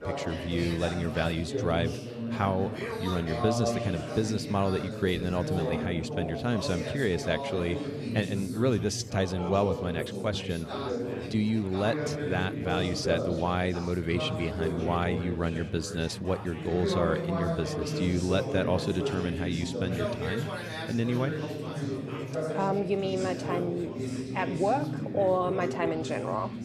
picture view letting your values drive how you run your business the kind of business model that you create and then ultimately how you spend your time so i'm curious actually and, and really this ties in well with my next question do you let that value set the why the motivation behind why you run your business what your goals are in your business do you let that also determine how you spend your time in any way um, you mean my time at work or my time in general